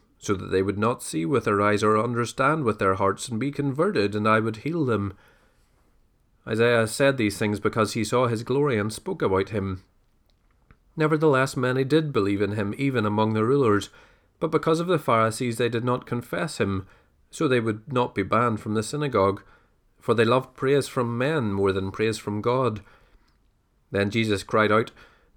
so that they would not see with their eyes or understand with their hearts and be converted, and I would heal them. Isaiah said these things because he saw his glory and spoke about him. Nevertheless, many did believe in him, even among the rulers, but because of the Pharisees they did not confess him, so they would not be banned from the synagogue, for they loved praise from men more than praise from God. Then Jesus cried out,